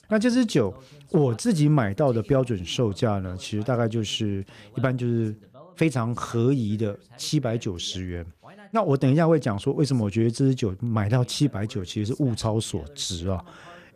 那这支酒我自己买到的标准售价呢，其实大概就是一般就是非常合宜的七百九十元。那我等一下会讲说为什么我觉得这支酒买到七百九其实是物超所值啊